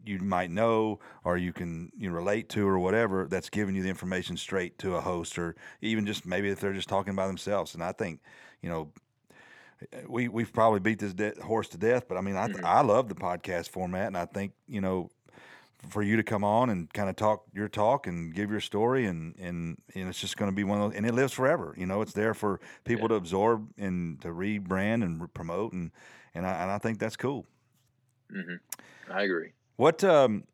you might know or you can you know, relate to or whatever that's giving you the information straight to a host or even just maybe if they're just talking by themselves. And I think, you know, we, we've probably beat this de- horse to death, but I mean, mm-hmm. I, th- I love the podcast format and I think, you know, for you to come on and kind of talk your talk and give your story and, and, and it's just going to be one of those and it lives forever. You know, it's there for people yeah. to absorb and to rebrand and re- promote. And, and I, and I think that's cool. Mm-hmm. I agree what um,